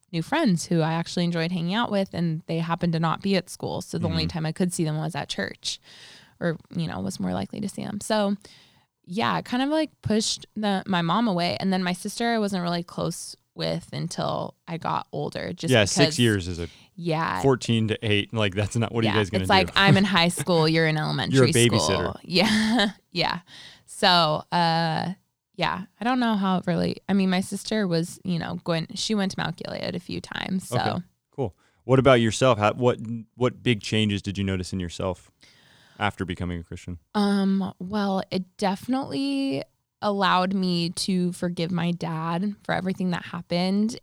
new Friends who I actually enjoyed hanging out with, and they happened to not be at school, so the mm-hmm. only time I could see them was at church or you know, was more likely to see them. So, yeah, kind of like pushed the, my mom away, and then my sister I wasn't really close with until I got older, just yeah, because, six years is a yeah, 14 to eight. Like, that's not what yeah, are you guys gonna it's do. It's like I'm in high school, you're in elementary you're a babysitter. school, yeah, yeah. So, uh yeah. I don't know how it really I mean, my sister was, you know, going she went to Malculate a few times. So okay, cool. What about yourself? How what what big changes did you notice in yourself after becoming a Christian? Um, well, it definitely allowed me to forgive my dad for everything that happened